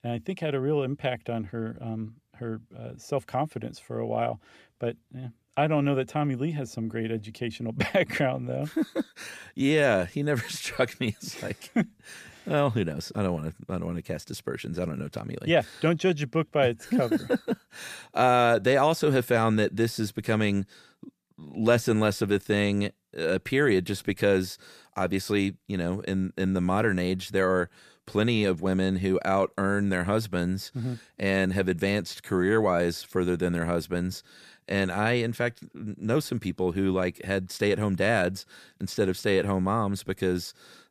and I think had a real impact on her um, her uh, self confidence for a while, but. yeah. I don't know that Tommy Lee has some great educational background, though. yeah, he never struck me as like. well, who knows? I don't want to. I don't want to cast dispersions. I don't know Tommy Lee. Yeah, don't judge a book by its cover. uh, they also have found that this is becoming. Less and less of a thing, a uh, period, just because, obviously, you know, in in the modern age, there are plenty of women who out earn their husbands mm-hmm. and have advanced career wise further than their husbands. And I, in fact, know some people who like had stay at home dads instead of stay at home moms because